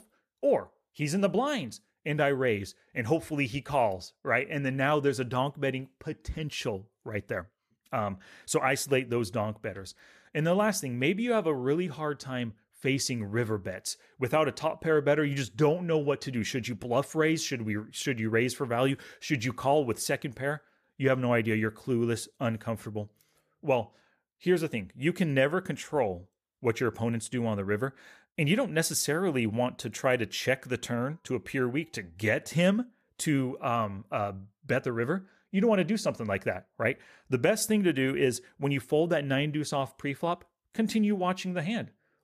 or he's in the blinds and I raise and hopefully he calls, right? And then now there's a donk betting potential right there. Um, so isolate those donk betters. And the last thing, maybe you have a really hard time. Facing river bets without a top pair of better, you just don't know what to do. Should you bluff raise? Should we? Should you raise for value? Should you call with second pair? You have no idea. You're clueless. Uncomfortable. Well, here's the thing: you can never control what your opponents do on the river, and you don't necessarily want to try to check the turn to appear weak to get him to um, uh, bet the river. You don't want to do something like that, right? The best thing to do is when you fold that nine deuce off preflop, continue watching the hand.